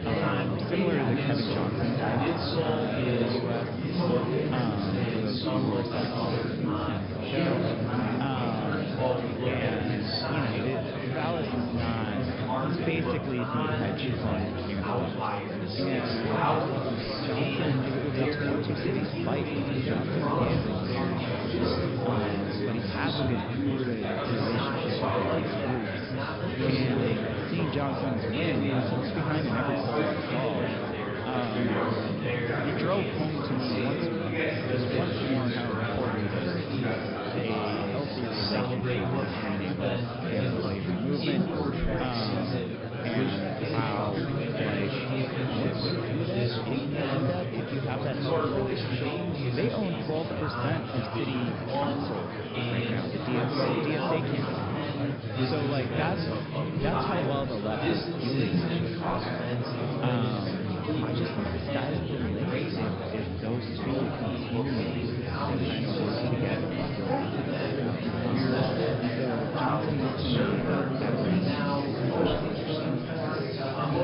um similar to the kevin johnson types uh in the us mm. um for those of you who are Sacramentans listening to the show um and you know it Valis is not he's basically the hedge fund candidate and it, johnson it, it was a tale of two cities fight really johnson is a union man um but he has a good good relationship with leftist groups and seeing johnson's win because he was behind in every poll i saw um, it drove home to me once more just once more how important it is a healthy relationship between a left and a labor movement um, and how like once you do that if you do that if you have that healthy relationship they own 12% of city council right now the D- like dsa candidates so like that's that's how well the left is doing in Chicago. Um, I just think the sky's the limit if if those two continue to kind of work together and build up and build out. Um, mm-hmm. So Johnson to me that that win is